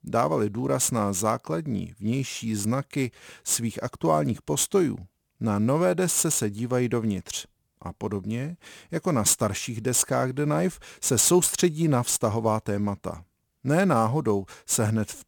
dávali důraz na základní, vnější znaky svých aktuálních postojů, na nové desce se dívají dovnitř, a podobně, jako na starších deskách The Knife, se soustředí na vztahová témata. Ne náhodou se hned v